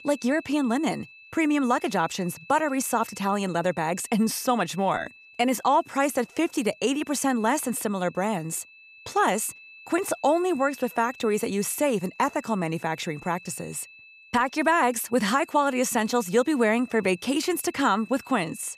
like european linen Premium luggage options, buttery soft Italian leather bags, and so much more. And it's all priced at 50 to 80% less than similar brands. Plus, Quince only works with factories that use safe and ethical manufacturing practices. Pack your bags with high-quality essentials you'll be wearing for vacations to come with Quince.